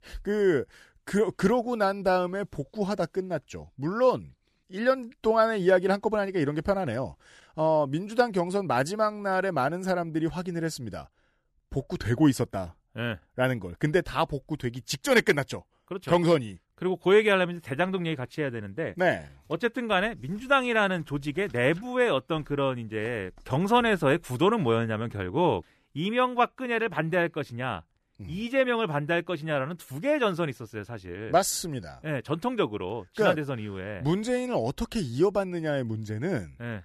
그러고 그난 다음에 복구하다 끝났죠. 물론 1년 동안의 이야기를 한꺼번에 하니까 이런 게 편하네요. 어, 민주당 경선 마지막 날에 많은 사람들이 확인을 했습니다. 복구되고 있었다라는 네. 걸. 근데 다 복구되기 직전에 끝났죠. 그렇죠. 경선이. 그리고 고그 얘기하려면 이제 대장동 얘기 같이 해야 되는데. 네. 어쨌든 간에 민주당이라는 조직의 내부의 어떤 그런 이제 경선에서의 구도는 뭐였냐면 결국 이명박 끈애를 반대할 것이냐. 이재명을 반대할 것이냐라는 두 개의 전선이 있었어요, 사실. 맞습니다. 네, 전통적으로 지난 그러니까 대선 이후에 문재인을 어떻게 이어받느냐의 문제는